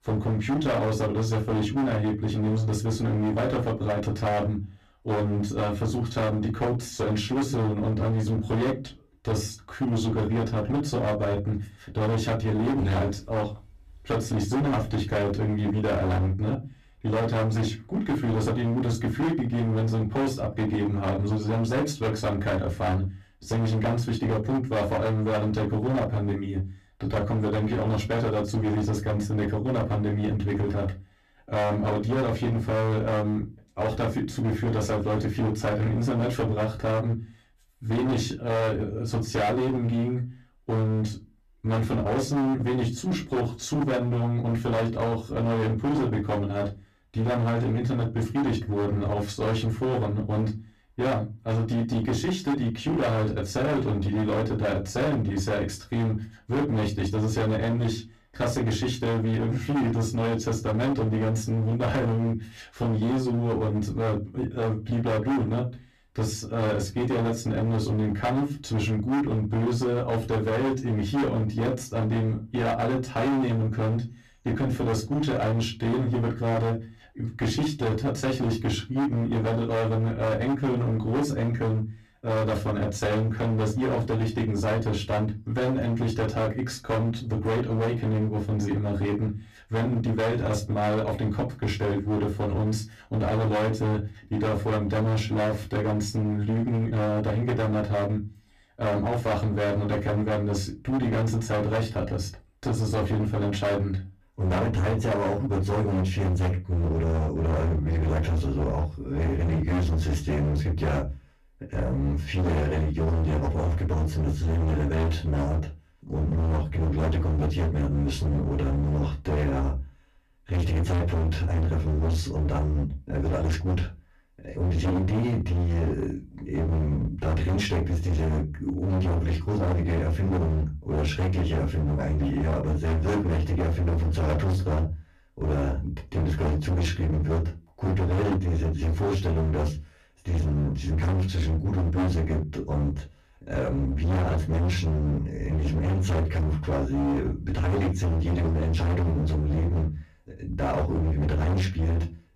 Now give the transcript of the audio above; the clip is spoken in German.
Vom Computer aus, aber das ist ja völlig unerheblich, indem sie das Wissen irgendwie weiterverbreitet haben und äh, versucht haben, die Codes zu entschlüsseln und an diesem Projekt das Q suggeriert hat, mitzuarbeiten. Dadurch hat ihr Leben ja. halt auch plötzlich Sinnhaftigkeit irgendwie wiedererlangt. Ne? Die Leute haben sich gut gefühlt, das hat ihnen ein gutes Gefühl gegeben, wenn sie einen Post abgegeben haben. So, sie haben Selbstwirksamkeit erfahren. Das, ist, denke ich, ein ganz wichtiger Punkt war, vor allem während der Corona-Pandemie. Da, da kommen wir, denke ich, auch noch später dazu, wie sich das Ganze in der Corona-Pandemie entwickelt hat. Ähm, aber die hat auf jeden Fall ähm, auch dazu geführt, dass halt Leute viele Zeit im Internet verbracht haben. Wenig äh, Sozialleben ging und man von außen wenig Zuspruch, Zuwendung und vielleicht auch äh, neue Impulse bekommen hat, die dann halt im Internet befriedigt wurden auf solchen Foren. Und ja, also die, die Geschichte, die Q da halt erzählt und die die Leute da erzählen, die ist ja extrem wirkmächtig. Das ist ja eine ähnlich krasse Geschichte wie irgendwie das Neue Testament und die ganzen Wunderheilungen von Jesu und äh, äh, bliblablu, ne? Das, äh, es geht ja letzten Endes um den Kampf zwischen Gut und Böse auf der Welt im Hier und Jetzt, an dem ihr alle teilnehmen könnt. Ihr könnt für das Gute einstehen. Hier wird gerade Geschichte tatsächlich geschrieben. Ihr werdet euren äh, Enkeln und Großenkeln davon erzählen können dass ihr auf der richtigen seite stand wenn endlich der tag x kommt the great awakening wovon sie immer reden wenn die welt erstmal auf den kopf gestellt wurde von uns und alle leute die da vor im dämmerschlaf der ganzen lügen äh, dahingedämmert haben ähm, aufwachen werden und erkennen werden dass du die ganze zeit recht hattest das ist auf jeden fall entscheidend und damit teilt sie aber auch überzeugung mit vielen sekten oder, oder wie du gesagt hast also auch re- religiösen systemen es gibt ja Viele Religionen, die darauf aufgebaut sind, dass das Ende der Welt naht und nur noch genug Leute konvertiert werden müssen oder nur noch der richtige Zeitpunkt eintreffen muss und dann wird alles gut. Und diese Idee, die eben da drin steckt, ist diese unglaublich großartige Erfindung oder schreckliche Erfindung eigentlich eher, aber sehr wirkmächtige Erfindung von Zarathustra oder dem das quasi zugeschrieben wird, kulturell, diese, diese Vorstellung, dass. Diesen, diesen Kampf zwischen Gut und Böse gibt und ähm, wir als Menschen in diesem Endzeitkampf quasi beteiligt sind und jede Entscheidung in unserem Leben da auch irgendwie mit reinspielt,